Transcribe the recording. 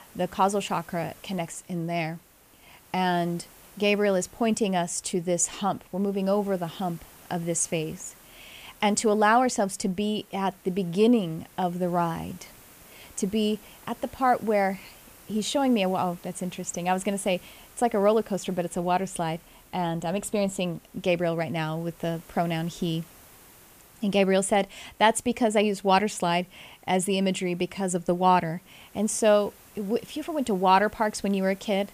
the causal chakra connects in there and Gabriel is pointing us to this hump we're moving over the hump of this phase and to allow ourselves to be at the beginning of the ride to be at the part where he's showing me a, oh that's interesting i was going to say it's like a roller coaster but it's a water slide and i'm experiencing Gabriel right now with the pronoun he and Gabriel said, That's because I use water slide as the imagery because of the water. And so, if you ever went to water parks when you were a kid,